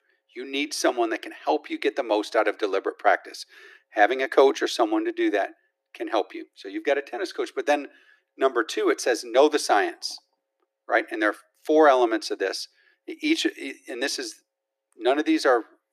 you need someone that can help you get the most out of deliberate practice having a coach or someone to do that can help you. So you've got a tennis coach, but then number 2 it says know the science. Right? And there are four elements of this. Each and this is none of these are